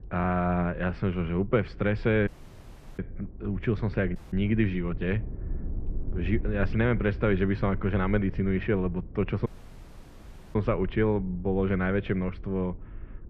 A ja som že, úplne v strese, učil som sa jak nikdy v živote. ja si neviem predstaviť, že by som akože na medicínu išiel, lebo to, čo som sa učil, bolo, že najväčšie množstvo